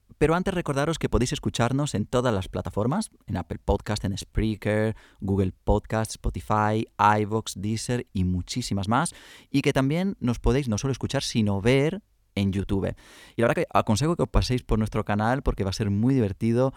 Pero antes recordaros que podéis escucharnos en todas las plataformas, en Apple Podcast, en Spreaker, Google Podcast, Spotify, iVoox, Deezer y muchísimas más. Y que también nos podéis no solo escuchar, sino ver en YouTube. Y la verdad que aconsejo que os paséis por nuestro canal porque va a ser muy divertido